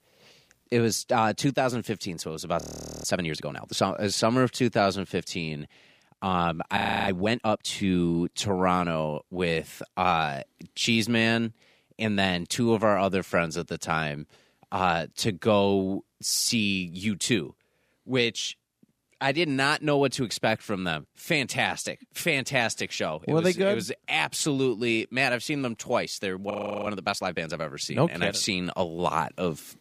It was uh, 2015. So it was about seven years ago now. The summer of 2015, um, I went up to Toronto with uh, Cheese Man and then two of our other friends at the time uh, to go see you two. Which I did not know what to expect from them. Fantastic. Fantastic show. Were it was, they good? It was absolutely Matt, I've seen them twice. They're one of the best live bands I've ever seen. No and kidding. I've seen a lot of